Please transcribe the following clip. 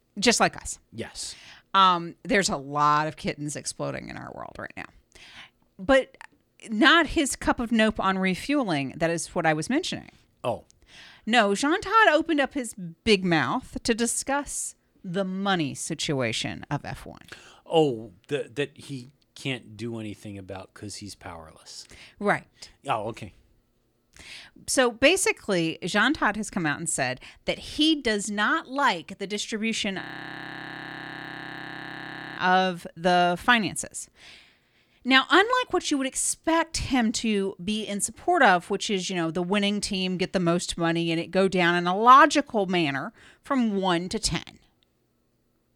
just like us yes um, there's a lot of kittens exploding in our world right now but not his cup of nope on refueling that is what i was mentioning oh no, Jean Todd opened up his big mouth to discuss the money situation of F1. Oh, the, that he can't do anything about because he's powerless. Right. Oh, okay. So basically, Jean Todd has come out and said that he does not like the distribution of the finances. Now, unlike what you would expect him to be in support of, which is, you know, the winning team get the most money and it go down in a logical manner from one to ten.